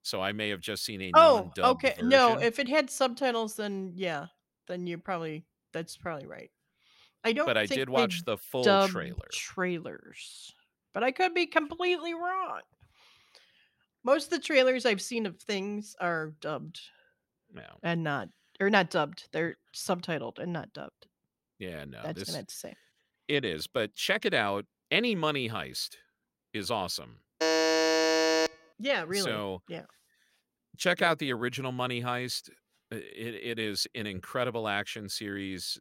So I may have just seen a dubbed Oh, non-dubbed okay, version. no, if it had subtitles, then yeah, then you probably that's probably right. I don't, but think I did watch the full trailer trailers. But I could be completely wrong. Most of the trailers I've seen of things are dubbed, no. and not or not dubbed. They're subtitled and not dubbed. Yeah, no, that's this, what I had to say it is. But check it out. Any Money Heist is awesome. Yeah, really. So yeah, check out the original Money Heist. It it is an incredible action series